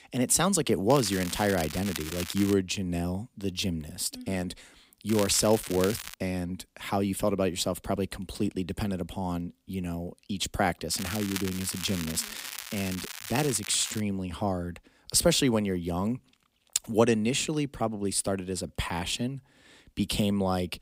and it sounds like it was your entire identity like you were janelle the gymnast mm-hmm. and your self-worth and how you felt about yourself probably completely depended upon, you know, each practice and how you were doing as a gymnast mm-hmm. and that is extremely hard especially when you're young what initially probably started as a passion became like